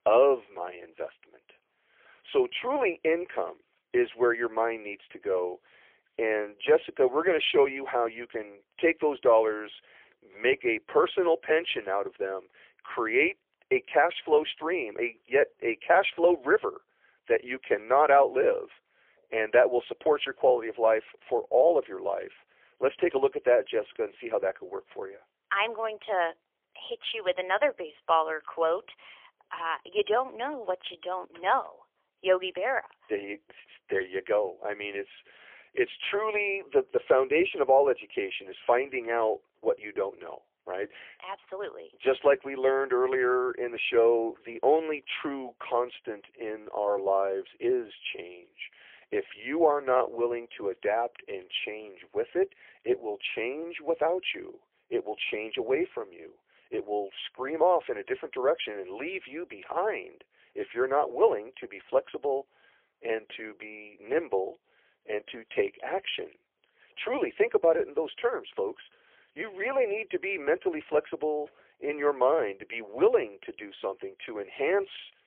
of my investment. So truly income is where your mind needs to go. And Jessica, we're going to show you how you can take those dollars, Make a personal pension out of them, create a cash flow stream, a yet a cash flow river that you cannot outlive, and that will support your quality of life for all of your life. Let's take a look at that, Jessica, and see how that could work for you. I'm going to hit you with another baseballer quote: uh, "You don't know what you don't know." Yogi Berra. There you, there you go. I mean, it's it's truly the the foundation of all education is finding out. What you don't know, right? Absolutely. Just like we learned earlier in the show, the only true constant in our lives is change. If you are not willing to adapt and change with it, it will change without you, it will change away from you, it will scream off in a different direction and leave you behind if you're not willing to be flexible and to be nimble and to take action. Truly, think about it in those terms, folks. You really need to be mentally flexible in your mind to be willing to do something to enhance